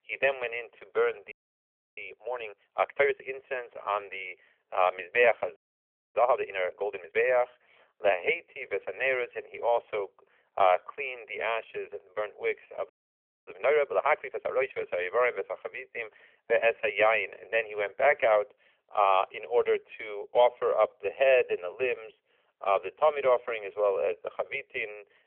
he then went in to burn the morning k'tyres, uh, the incense, on the mizbeach uh, hazahav, the inner golden mizbeach, And he also uh, cleaned the ashes and the burnt wicks of the menorah, And then he went back out, uh in order to offer up the head and the limbs. Of uh, the Tamid offering as well as the Chavitin